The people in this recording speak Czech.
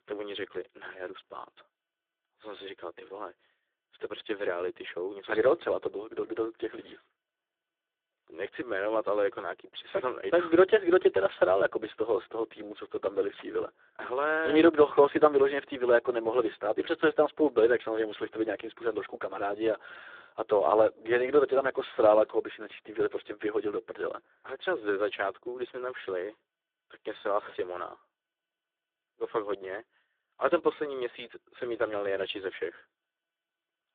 tak oni řekli, ne, já jdu spát. A to jsem si říkal, ty vole, jste prostě v reality show. Něco a kdo třeba to byl? kdo, kdo z těch lidí? nechci jmenovat, ale jako nějaký tři se tak, tam nejde. Tak kdo tě, kdo tě teda sral jako z, toho, z toho týmu, co jste tam byli v té vile? Ale... Je někdo, kdo koho si tam vyloženě v té vile jako nemohl vystát? I přesto, jste tam spolu byli, tak samozřejmě museli jste být nějakým způsobem trošku kamarádi a, a to. Ale je někdo, tě tam jako sral, jako by si na v prostě vyhodil do prdele? Ale třeba ze začátku, když jsme tam šli, tak mě sral Simona. Jo fakt hodně. Ale ten poslední měsíc se mi tam měl nejradši ze všech.